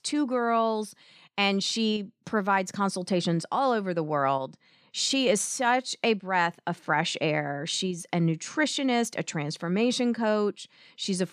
two girls and she provides consultations all over the world. She is such a breath of fresh air. She's a nutritionist, a transformation coach. She's a